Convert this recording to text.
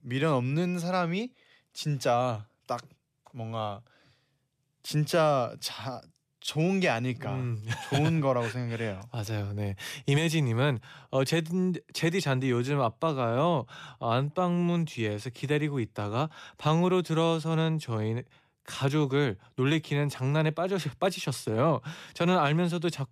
미련 없는 사람이 진짜 딱 뭔가 진짜 자, 좋은 게 아닐까 음. 좋은 거라고 생각을 해요 맞아요 네임혜님은제 어, 제디, 제디 잔디 요즘 아빠가요 안방문 뒤에서 기다리고 있다가 방으로 들어서는 저희 가족을 놀래키는 장난에 빠지, 빠지셨어요 저는 알면서도